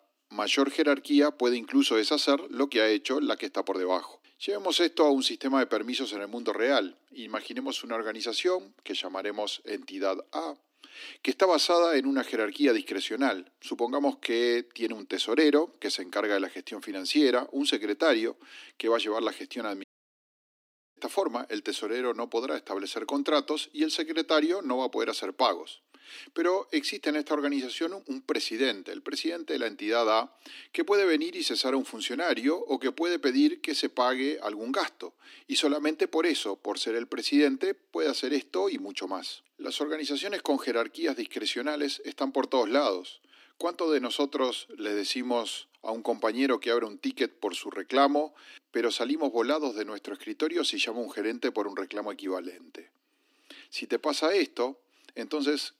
mayor jerarquía puede incluso deshacer lo que ha hecho la que está por debajo. Llevemos esto a un sistema de permisos en el mundo real. Imaginemos una organización, que llamaremos entidad A, que está basada en una jerarquía discrecional. Supongamos que tiene un tesorero que se encarga de la gestión financiera, un secretario que va a llevar la gestión administrativa. esta forma, el tesorero no podrá establecer contratos y el secretario no va a poder hacer pagos. Pero existe en esta organización un presidente, el presidente de la entidad A, que puede venir y cesar a un funcionario o que puede pedir que se pague algún gasto. Y solamente por eso, por ser el presidente, puede hacer esto y mucho más. Las organizaciones con jerarquías discrecionales están por todos lados. ¿Cuántos de nosotros le decimos a un compañero que abra un ticket por su reclamo, pero salimos volados de nuestro escritorio si llama un gerente por un reclamo equivalente? Si te pasa esto. Entonces,